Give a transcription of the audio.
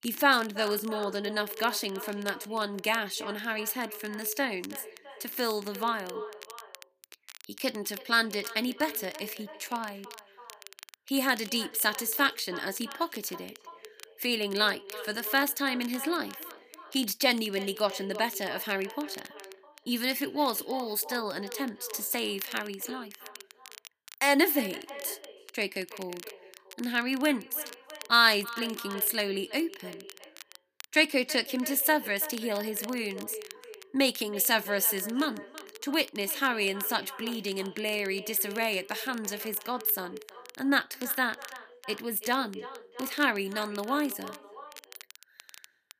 He found there was more than enough gushing from that one gash on Harry's head from the stones to fill the vial. He couldn't have planned it any better if he'd tried. He had a deep satisfaction as he pocketed it, feeling like, for the first time in his life, he'd genuinely gotten the better of Harry Potter, even if it was all still an attempt to save Harry's life. Enervate! Draco called. And Harry winced, eyes blinking slowly open. Draco took him to Severus to heal his wounds, making Severus's month, to witness Harry in such bleeding and bleary disarray at the hands of his godson, and that was that. It was done, with Harry none the wiser.